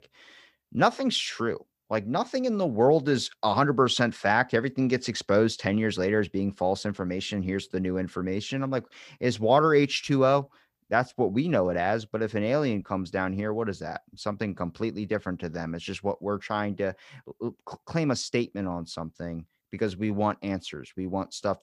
nothing's true. Like, nothing in the world is 100% fact. Everything gets exposed 10 years later as being false information. Here's the new information. I'm like, is water H2O? That's what we know it as. But if an alien comes down here, what is that? Something completely different to them. It's just what we're trying to claim a statement on something because we want answers we want stuff